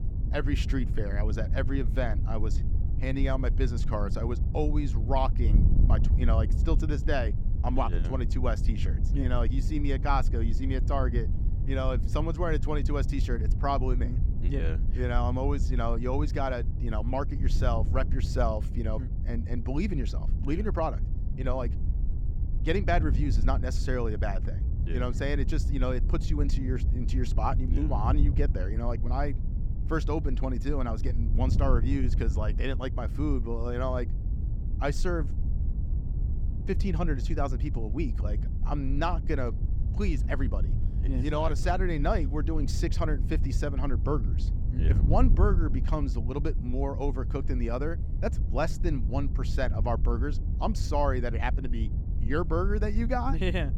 every street fair, I was at every event, I was handing out my business cards, I was always rocking my, tw- you know, like still to this day. I'm walking yeah. 22 West T-shirts. Yeah. You know, like you see me at Costco, you see me at Target, you know, if someone's wearing a 22 S T-shirt, it's probably me. Yeah. yeah. You know, I'm always, you know, you always gotta, you know, market yourself, rep yourself, you know, mm-hmm. and and believe in yourself. Believe yeah. in your product. You know, like getting bad reviews is not necessarily a bad thing. Yeah. You know what I'm saying? It just, you know, it puts you into your into your spot and you move yeah. on and you get there. You know, like when I first opened 22 and I was getting one star reviews because like they didn't like my food, but you know, like I serve 1500 to 2000 people a week. Like, I'm not gonna please everybody. Yeah. You know, on a Saturday night, we're doing 650, 700 burgers. Yeah. If one burger becomes a little bit more overcooked than the other, that's less than 1% of our burgers. I'm sorry that it happened to be your burger that you got. Yeah. But